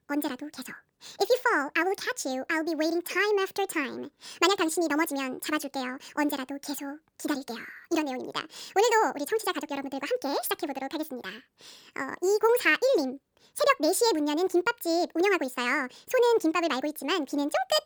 언제라도 계속. If you fall I will catch you. I'll be waiting time after time. 만약 당신이 넘어지면 잡아줄게요. 언제라도 계속 기다릴게요. 이런 내용입니다. 오늘도 우리 청취자 가족 여러분들과 함께 시작해 보도록 하겠습니다. 어, 2041님. 새벽 4시에 문 여는 김밥집 운영하고 있어요. 손은 김밥을 말고 있지만 귀는 쫑긋